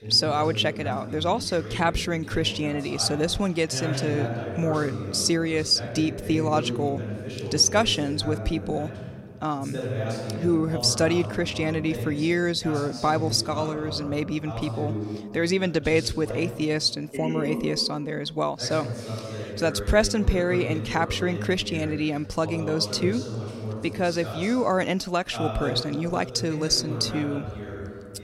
So I would check it out. There's also Capturing Christianity. So this one gets into more serious, deep theological discussions with people. Um, who have studied Christianity for years, who are Bible scholars, and maybe even people. There's even debates with atheists and former atheists on there as well. So, so that's Preston Perry and Capturing Christianity. I'm plugging those two because if you are an intellectual person, you like to listen to